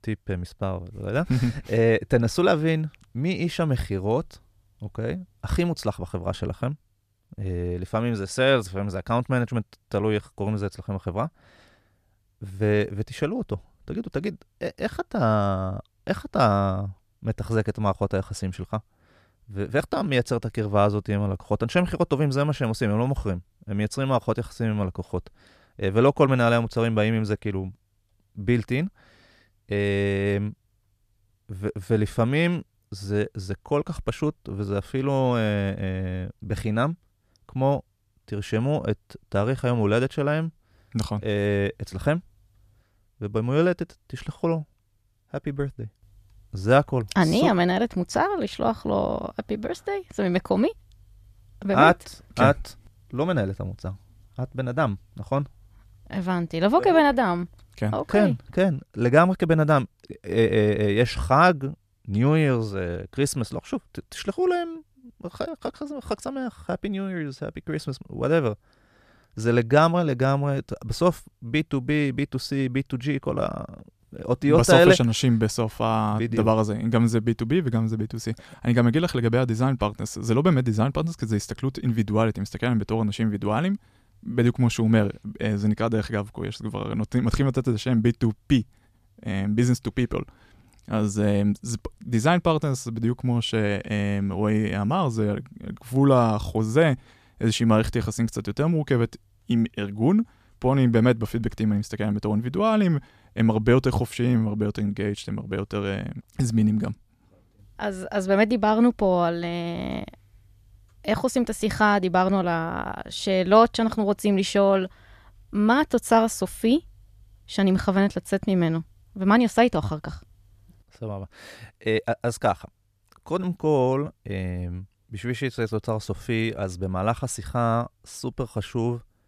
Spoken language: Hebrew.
טיפ, מספר, לא יודע. תנסו להבין מי איש המכירות okay, הכי מוצלח בחברה שלכם. Uh, לפעמים זה sales, לפעמים זה account management, תלוי איך קוראים לזה אצלכם בחברה. ו- ותשאלו אותו, תגידו, תגיד, א- איך, אתה, איך אתה מתחזק את מערכות היחסים שלך? ו- ואיך אתה מייצר את הקרבה הזאת עם הלקוחות? אנשי מכירות טובים, זה מה שהם עושים, הם לא מוכרים. הם מייצרים מערכות יחסים עם הלקוחות. Uh, ולא כל מנהלי המוצרים באים עם זה כאילו בילטין. ו- ולפעמים זה-, זה כל כך פשוט, וזה אפילו אה, אה, בחינם, כמו תרשמו את תאריך היום הולדת שלהם, נכון. אה, אצלכם, וביום הולדת תשלחו לו happy birthday. זה הכל. אני so- המנהלת מוצר, לשלוח לו happy birthday? זה ממקומי? באמת? את, כן. את לא מנהלת המוצר, את בן אדם, נכון? הבנתי, לבוא כבן אדם. כן, okay. כן, כן, לגמרי כבן אדם, א- א- א- א- יש חג, New Year's, uh, Christmas, לא חשוב, ת- תשלחו להם חג, חג, חג שמח, Happy New Year's, Happy Christmas, whatever. זה לגמרי, לגמרי, בסוף B2B, B2C, B2G, כל האותיות בסוף האלה. בסוף יש אנשים בסוף B2B. הדבר הזה, גם זה B2B וגם זה B2C. אני גם אגיד לך לגבי ה-Design Partners, זה לא באמת Design Partners, כי זה הסתכלות אינבידואלית, אני מסתכל עליהם בתור אנשים אינבידואלים. בדיוק כמו שהוא אומר, זה נקרא דרך אגב, יש כבר נות... מתחילים לתת את השם B2P, Business to People. אז um, design partners, בדיוק כמו שרועי um, אמר, זה גבול החוזה, איזושהי מערכת יחסים קצת יותר מורכבת עם ארגון. פה אני באמת, בפידבקטים, אני מסתכל על מטור איניבידואלים, הם הרבה יותר חופשיים, הם הרבה יותר engaged, הם הרבה יותר uh, זמינים גם. אז, אז באמת דיברנו פה על... איך עושים את השיחה? דיברנו על השאלות שאנחנו רוצים לשאול. מה התוצר הסופי שאני מכוונת לצאת ממנו? ומה אני עושה איתו אחר כך? סבבה. אז ככה, קודם כל, בשביל שיצא התוצר הסופי, אז במהלך השיחה סופר חשוב